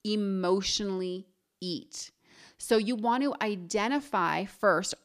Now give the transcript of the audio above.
emotionally eat. So, you want to identify first